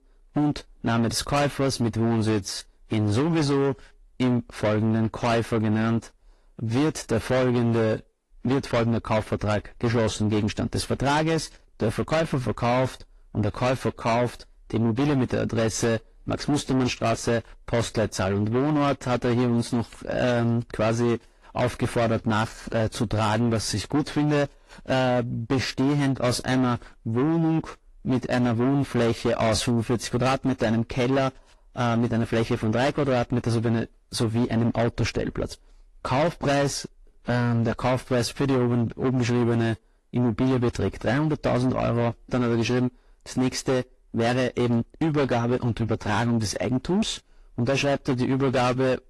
und Name des Käufers mit Wohnsitz in sowieso im folgenden Käufer genannt wird der folgende wird folgender Kaufvertrag geschlossen Gegenstand des Vertrages der Verkäufer verkauft und der Käufer kauft die Immobilie mit der Adresse Max-Mustermann-Straße, Postleitzahl und Wohnort hat er hier uns noch ähm, quasi aufgefordert, nachzutragen, äh, was ich gut finde. Äh, bestehend aus einer Wohnung mit einer Wohnfläche aus 45 Quadratmeter, einem Keller äh, mit einer Fläche von 3 Quadratmeter sowie eine, so einem Autostellplatz. Kaufpreis: äh, Der Kaufpreis für die oben, oben beschriebene Immobilie beträgt 300.000 Euro. Dann hat er geschrieben, das nächste wäre eben Übergabe und Übertragung des Eigentums. Und da schreibt er, die Übergabe